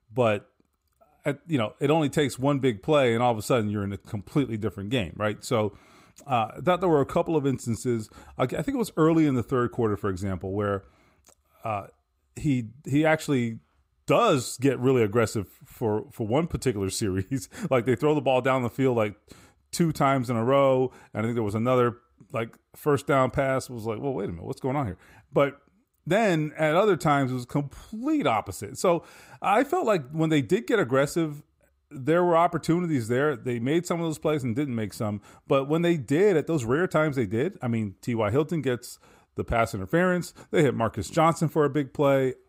but at, you know it only takes one big play and all of a sudden you're in a completely different game right so uh that there were a couple of instances I think it was early in the third quarter for example where uh, he he actually does get really aggressive for for one particular series like they throw the ball down the field like two times in a row and I think there was another like first down pass was like well wait a minute what's going on here but then, at other times, it was complete opposite, so I felt like when they did get aggressive, there were opportunities there they made some of those plays and didn't make some but when they did at those rare times they did I mean T y Hilton gets the pass interference they hit Marcus Johnson for a big play